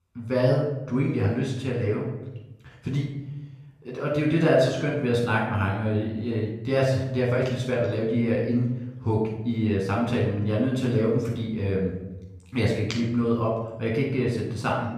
hvad du egentlig har lyst til at lave. Fordi, og det er jo det, der er så skønt ved at snakke med Heino. Jeg, jeg, det, er, det er faktisk lidt svært at lave de her indhug i uh, samtalen, men jeg er nødt til at lave dem, fordi øh, jeg skal klippe noget op, og jeg kan ikke uh, sætte det sammen,